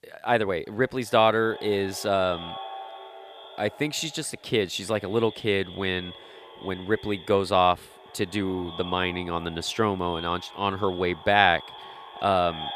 either way, Ripley's daughter is. Um, i think she's just a kid she's like a little kid when, when ripley goes off to do the mining on the nostromo and on, on her way back um,